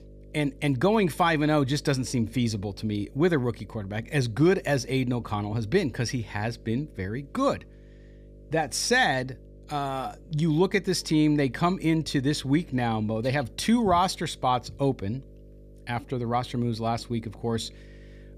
And and going 5 0 oh just doesn't seem feasible to me with a rookie quarterback as good as Aiden O'Connell has been because he has been very good. That said, uh, you look at this team, they come into this week now, Mo. They have two roster spots open after the roster moves last week, of course,